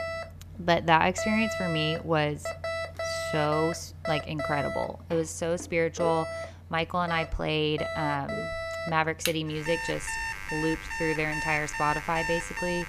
but that experience for me was so like incredible it was so spiritual michael and i played um maverick city music just looped through their entire spotify basically